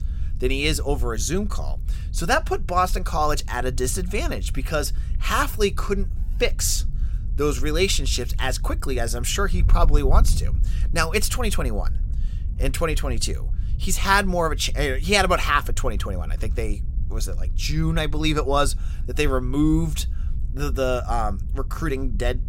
than he is over a Zoom call. So that put Boston College at a disadvantage because Halfley couldn't fix those relationships as quickly as I'm sure he probably wants to. Now, it's 2021 and 2022. He's had more of a cha- He had about half of 2021. I think they, was it like June, I believe it was, that they removed. The the um recruiting dead